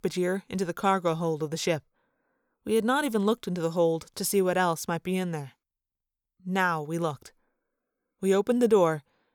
into the cargo hold of the ship we had not even looked into the hold to see what else might be in there now we looked we opened the door